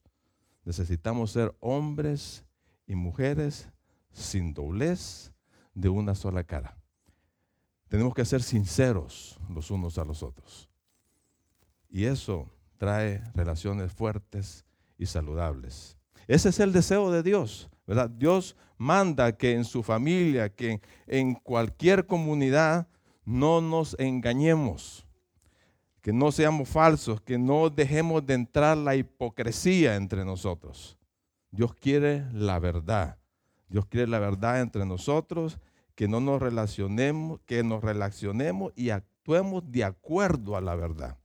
necesitamos ser hombres y mujeres sin doblez de una sola cara. Tenemos que ser sinceros los unos a los otros. Y eso trae relaciones fuertes y saludables. Ese es el deseo de Dios, ¿verdad? Dios manda que en su familia, que en cualquier comunidad, no nos engañemos, que no seamos falsos, que no dejemos de entrar la hipocresía entre nosotros. Dios quiere la verdad. Dios quiere la verdad entre nosotros, que no nos relacionemos, que nos relacionemos y actuemos de acuerdo a la verdad.